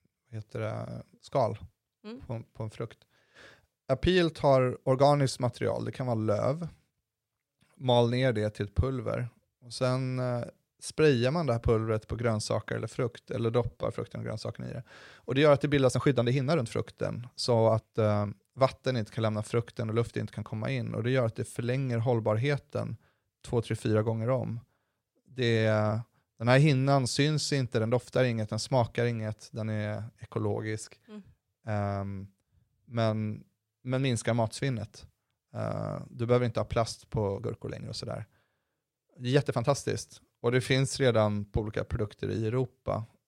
vad heter det? skal mm. på, på en frukt. Apilt tar organiskt material, det kan vara löv, mal ner det till ett pulver. Och sen sprider man det här pulvret på grönsaker eller frukt, eller doppar frukten och grönsaken i det. Och det gör att det bildas en skyddande hinna runt frukten så att eh, vatten inte kan lämna frukten och luft inte kan komma in. Och Det gör att det förlänger hållbarheten två, tre, fyra gånger om. Det, den här hinnan syns inte, den doftar inget, den smakar inget, den är ekologisk. Mm. Um, men, men minska matsvinnet. Du behöver inte ha plast på gurkor längre och sådär. Det är jättefantastiskt. Och det finns redan på olika produkter i Europa.